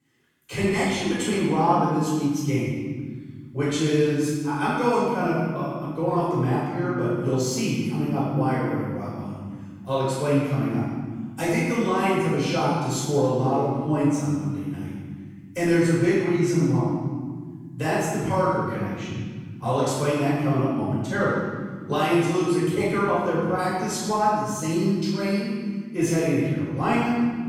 connection between rob and this week's game which is i'm going kind of uh, i'm going off the map here but you'll see coming up why we're having rob on i'll explain coming up i think the lions have a shot to score a lot of points on monday night and there's a big reason why that's the Parker connection. I'll explain that coming up momentarily. Lions lose a kicker off their practice squad. The Zane train is heading to Carolina,